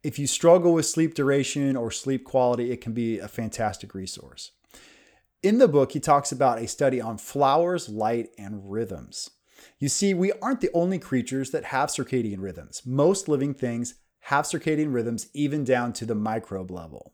If you struggle with sleep duration or sleep quality, it can be a fantastic resource. In the book, he talks about a study on flowers, light, and rhythms. You see, we aren't the only creatures that have circadian rhythms. Most living things have circadian rhythms, even down to the microbe level.